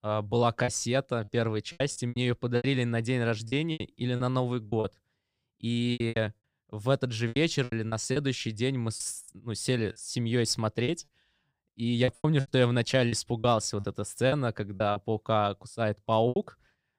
была кассета первой части, мне ее подарили на день рождения или на Новый год. И в этот же вечер или на следующий день мы с, ну, сели с семьей смотреть. И я помню, что я вначале испугался, вот эта сцена, когда паука кусает паук.